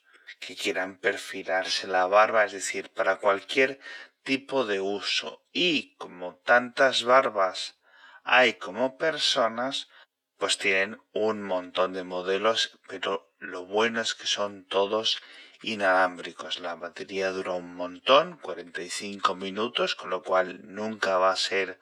que quieran perfilarse la barba, es decir, para cualquier tipo de uso. Y como tantas barbas hay como personas, pues tienen un montón de modelos, pero lo bueno es que son todos inalámbricos. La batería dura un montón, 45 minutos, con lo cual nunca va a ser